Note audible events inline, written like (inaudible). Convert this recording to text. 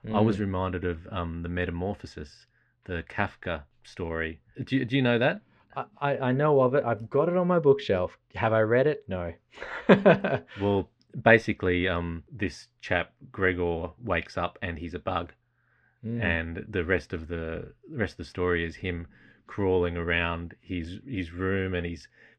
mm. I was reminded of um, the metamorphosis, the Kafka story. Do Do you know that? I, I know of it. I've got it on my bookshelf. Have I read it? No. (laughs) well, basically, um, this chap, Gregor, wakes up and he's a bug. Mm. And the rest of the rest of the story is him crawling around his his room and his